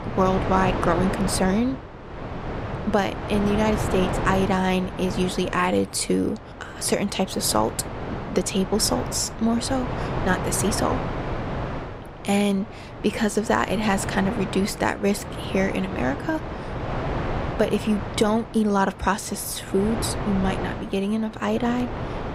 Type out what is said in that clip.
worldwide growing concern but in the United States iodine is usually added to uh, certain types of salt the table salts more so not the sea salt and because of that it has kind of reduced that risk here in America but if you don't eat a lot of processed foods you might not be getting enough iodine